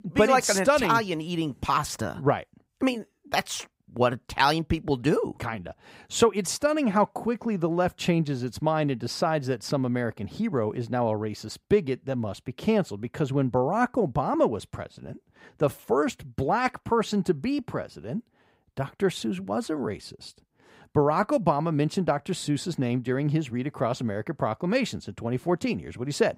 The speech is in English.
like an stunning. Italian eating pasta. Right. I mean, that's what italian people do kinda so it's stunning how quickly the left changes its mind and decides that some american hero is now a racist bigot that must be canceled because when barack obama was president the first black person to be president dr seuss was a racist barack obama mentioned dr seuss's name during his read across america proclamations in 2014 here's what he said